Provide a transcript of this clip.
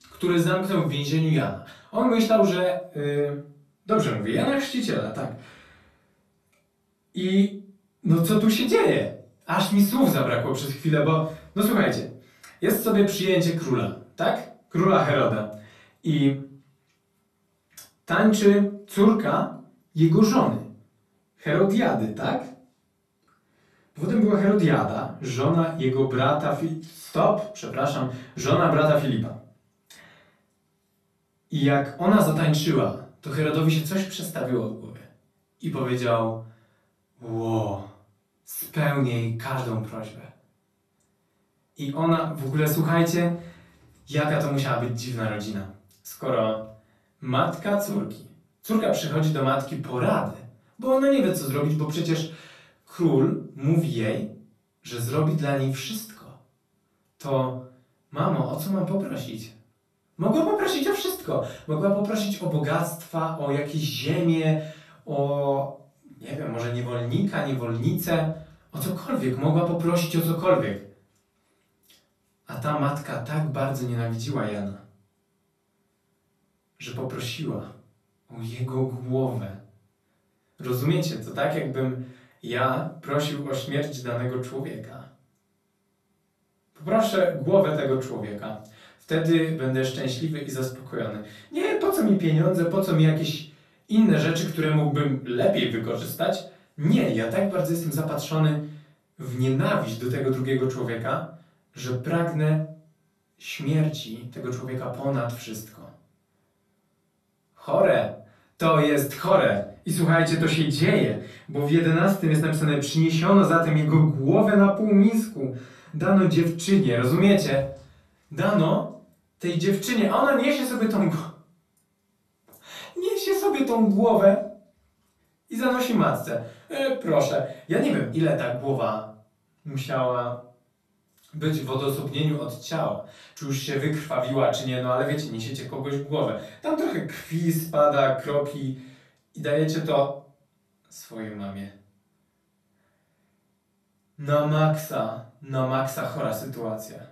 który zamknął w więzieniu Jana. On myślał, że. Yy, dobrze mówię, Jana chrzciciela, tak. I no co tu się dzieje? Aż mi słów zabrakło przez chwilę, bo no słuchajcie, jest sobie przyjęcie króla, tak? Króla Heroda. I... Tańczy córka jego żony. Herodiady, tak? Powodem była Herodiada, żona jego brata... Stop! Przepraszam. Żona brata Filipa. I jak ona zatańczyła, to Herodowi się coś przestawiło w głowie. I powiedział... Spełnij każdą prośbę. I ona... W ogóle słuchajcie... Jaka to musiała być dziwna rodzina, skoro matka córki. Córka przychodzi do matki po radę, bo ona nie wie co zrobić, bo przecież król mówi jej, że zrobi dla niej wszystko. To, mamo, o co mam poprosić? Mogła poprosić o wszystko. Mogła poprosić o bogactwa, o jakieś ziemię, o nie wiem, może niewolnika, niewolnicę, o cokolwiek. Mogła poprosić o cokolwiek. A ta matka tak bardzo nienawidziła Jana, że poprosiła o jego głowę. Rozumiecie to tak, jakbym ja prosił o śmierć danego człowieka. Poproszę głowę tego człowieka, wtedy będę szczęśliwy i zaspokojony. Nie, po co mi pieniądze, po co mi jakieś inne rzeczy, które mógłbym lepiej wykorzystać. Nie, ja tak bardzo jestem zapatrzony w nienawiść do tego drugiego człowieka. Że pragnę śmierci tego człowieka ponad wszystko. Chore, to jest chore. I słuchajcie, to się dzieje, bo w jedenastym jest napisane: Przyniesiono zatem jego głowę na półmisku. Dano dziewczynie, rozumiecie? Dano tej dziewczynie, a ona niesie sobie tą głowę. Niesie sobie tą głowę i zanosi matce. E, proszę, ja nie wiem, ile ta głowa musiała. Być w odosobnieniu od ciała. Czy już się wykrwawiła, czy nie, no ale wiecie, niesiecie kogoś w głowę. Tam trochę krwi spada, kropi i dajecie to swojej mamie. Na maksa, na maksa chora sytuacja.